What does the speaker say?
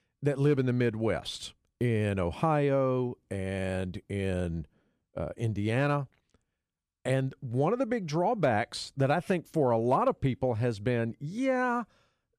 that live in the Midwest, in Ohio and in uh, Indiana. And one of the big drawbacks that I think for a lot of people has been yeah, uh,